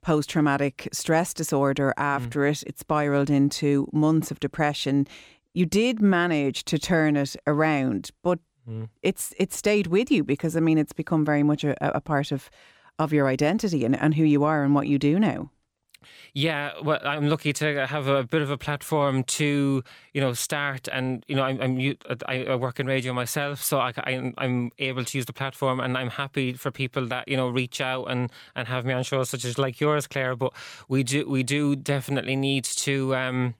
post traumatic stress disorder after mm. it. It spiraled into months of depression. You did manage to turn it around, but. It's, it's stayed with you because I mean it's become very much a, a part of, of your identity and, and who you are and what you do now. Yeah, well, I'm lucky to have a bit of a platform to you know start and you know I'm, I'm I work in radio myself, so I, I'm, I'm able to use the platform and I'm happy for people that you know reach out and and have me on shows such as like yours, Claire. But we do we do definitely need to. um